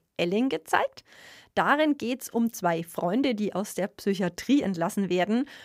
Elling gezeigt. Darin geht es um zwei Freunde, die aus der Psychiatrie entlassen werden